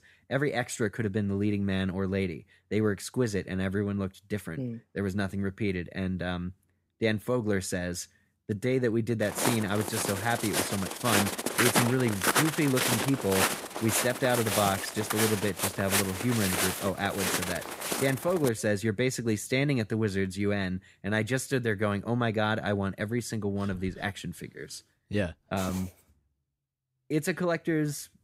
every extra could have been the leading man or lady. They were exquisite and everyone looked different. Mm. There was nothing repeated. And um, Dan Fogler says the day that we did that scene, I was just so happy. It was so much fun. We had some really goofy looking people. We stepped out of the box just a little bit just to have a little humor in the group. Oh, Atwood said that. Dan Fogler says, You're basically standing at the Wizards UN, and I just stood there going, Oh my God, I want every single one of these action figures. Yeah. Um, it's a collector's